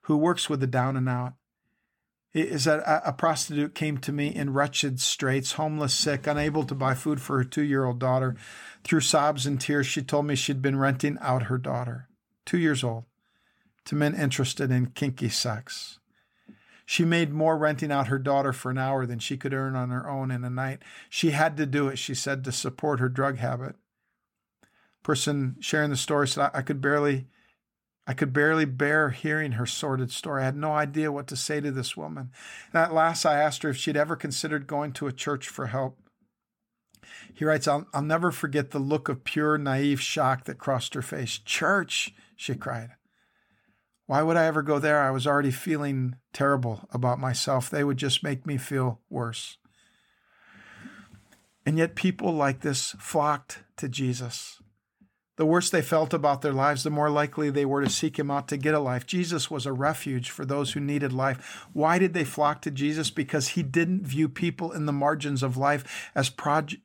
who works with the down and out it is that a prostitute came to me in wretched straits homeless sick unable to buy food for her two year old daughter through sobs and tears she told me she'd been renting out her daughter two years old to men interested in kinky sex she made more renting out her daughter for an hour than she could earn on her own in a night she had to do it she said to support her drug habit. person sharing the story said i could barely i could barely bear hearing her sordid story i had no idea what to say to this woman and at last i asked her if she'd ever considered going to a church for help he writes i'll, I'll never forget the look of pure naive shock that crossed her face church she cried. Why would I ever go there? I was already feeling terrible about myself. They would just make me feel worse. And yet, people like this flocked to Jesus. The worse they felt about their lives, the more likely they were to seek him out to get a life. Jesus was a refuge for those who needed life. Why did they flock to Jesus? Because he didn't view people in the margins of life as pro-